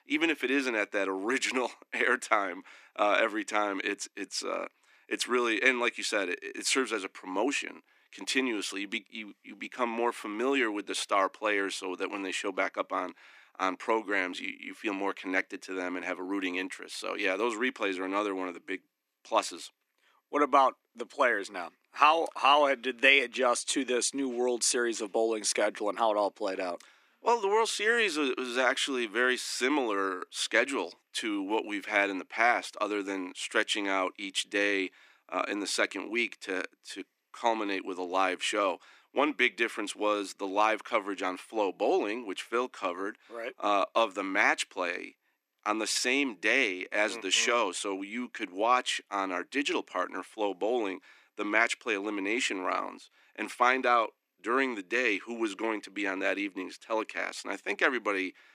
even if it isn't at that original airtime uh, every time, it's it's uh, it's really, and like you said, it, it serves as a promotion continuously you, be, you, you become more familiar with the star players so that when they show back up on on programs you, you feel more connected to them and have a rooting interest so yeah those replays are another one of the big pluses what about the players now how how did they adjust to this new World Series of bowling schedule and how it all played out well the World Series is actually a very similar schedule to what we've had in the past other than stretching out each day uh, in the second week to to culminate with a live show. One big difference was the live coverage on Flow Bowling which Phil covered right. uh of the match play on the same day as mm-hmm. the show so you could watch on our digital partner Flow Bowling the match play elimination rounds and find out during the day who was going to be on that evening's telecast. And I think everybody